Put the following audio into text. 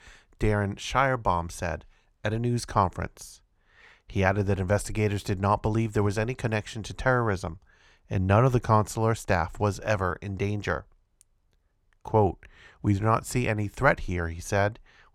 Darren Scheierbaum said at a news conference. He added that investigators did not believe there was any connection to terrorism. And none of the consular staff was ever in danger. Quote, We do not see any threat here, he said.